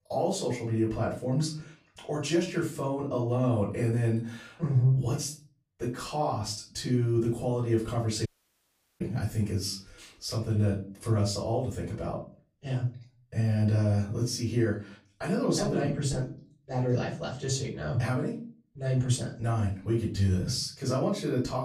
all social media platforms or just your phone alone and then mm-hmm. what's the cost to the quality of conversations having I think is something that for us all to think about yeah and uh, let's see here I know there was something nine percent you... battery life left just so you know how many nine percent nine we could do this because I want you to